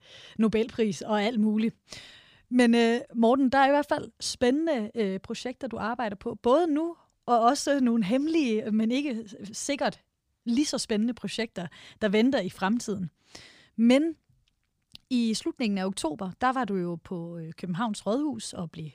øh, Nobelpris og alt muligt. Men øh, Morten, der er i hvert fald spændende øh, projekter, du arbejder på, både nu og også nogle hemmelige, men ikke sikkert lige så spændende projekter, der venter i fremtiden. Men i slutningen af oktober, der var du jo på øh, Københavns Rådhus og blev